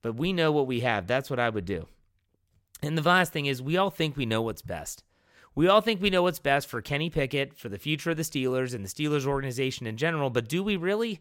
but we know what we have. That's what I would do. And the last thing is we all think we know what's best. We all think we know what's best for Kenny Pickett, for the future of the Steelers and the Steelers organization in general, but do we really?